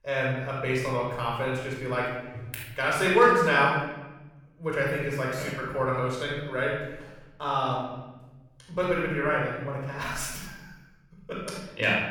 and a base level of confidence. Just be like, gotta say words now, which I think is like yeah. super core to hosting, right? Um. But, but, but you're right. Like, you want to cast. yeah.